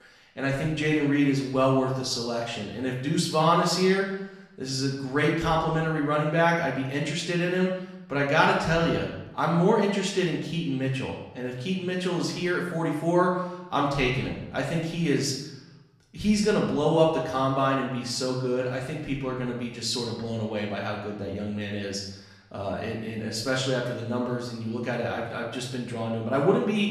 and I think Jaden Reed is well worth the selection. And if Deuce Vaughn is here, this is a great complimentary running back i'd be interested in him but i gotta tell you i'm more interested in keaton mitchell and if keaton mitchell is here at 44 i'm taking him i think he is he's gonna blow up the combine and be so good i think people are gonna be just sort of blown away by how good that young man is uh and, and especially after the numbers and you look at it I've, I've just been drawn to him but i wouldn't be